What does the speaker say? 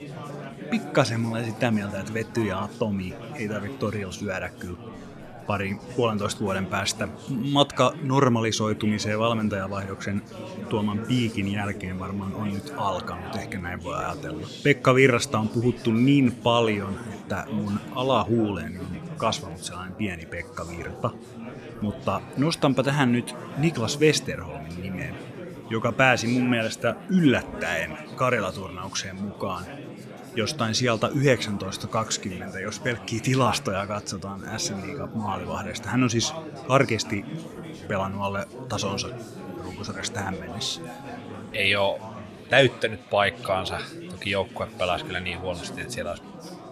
pikkasemmalla sitä mieltä, että vettyjä ja ei tarvitse torjilla syödä kyllä pari puolentoista vuoden päästä. Matka normalisoitumiseen valmentajavaihdoksen tuoman piikin jälkeen varmaan on nyt alkanut, ehkä näin voi ajatella. Pekka Virrasta on puhuttu niin paljon, että mun alahuuleeni on kasvanut sellainen pieni Pekka Virta. Mutta nostanpa tähän nyt Niklas Westerholmin nimen, joka pääsi mun mielestä yllättäen karjala mukaan jostain sieltä 1920, jos pelkkiä tilastoja katsotaan SM Liiga maalivahdeista. Hän on siis karkeasti pelannut alle tasonsa runkosarjasta tähän mennessä. Ei ole täyttänyt paikkaansa. Toki joukkue pelasi kyllä niin huonosti, että siellä olisi,